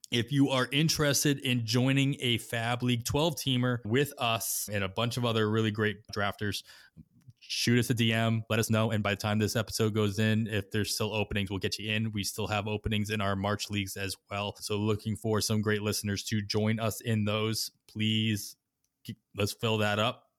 If you are interested in joining a fab league 12 teamer with us and a bunch of other really great drafters shoot us a DM, let us know and by the time this episode goes in if there's still openings we'll get you in. We still have openings in our March leagues as well. So looking for some great listeners to join us in those. Please keep, let's fill that up